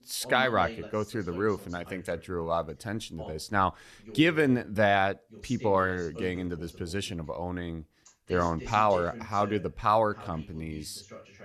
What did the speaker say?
skyrocket, go through the roof, and I think that drew a lot of attention to this. Now, given that. People are getting into this position of owning their own power. How do the power companies